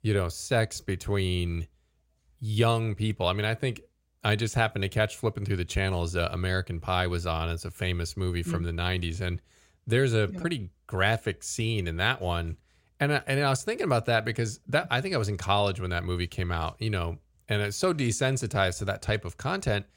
you know sex between young people i mean i think i just happened to catch flipping through the channels uh, american pie was on it's a famous movie from yeah. the 90s and there's a yeah. pretty graphic scene in that one, and I, and I was thinking about that because that I think I was in college when that movie came out, you know, and it's so desensitized to that type of content,